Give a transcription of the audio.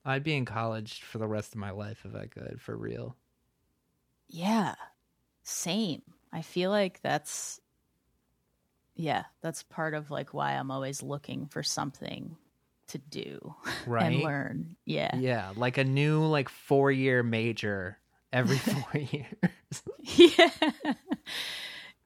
I'd be in college for the rest of my life if I could for real, yeah. Same, I feel like that's yeah, that's part of like why I'm always looking for something to do, right? And learn, yeah, yeah, like a new, like four year major every four years,